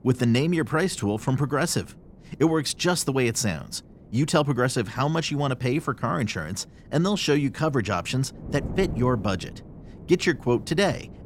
with the name your price tool from Progressive. It works just the way it sounds. You tell Progressive how much you want to pay for car insurance and they'll show you coverage options that fit your budget. Get your quote today